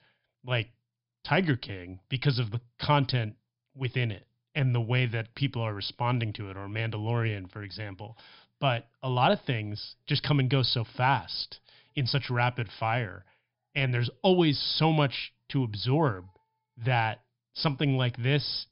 like Tiger King, because of the content within it and the way that people are responding to it, or Mandalorian, for example. But a lot of things just come and go so fast in such rapid fire, and there's always so much to absorb that. Something like this,